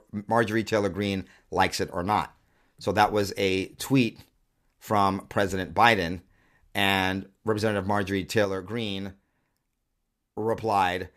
marjorie taylor green likes it or not so that was a tweet from president biden and representative marjorie taylor green Replied,